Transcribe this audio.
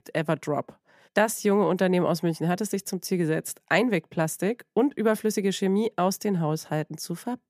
Everdrop. Das junge Unternehmen aus München hat es sich zum Ziel gesetzt, Einwegplastik und überflüssige Chemie aus den Haushalten zu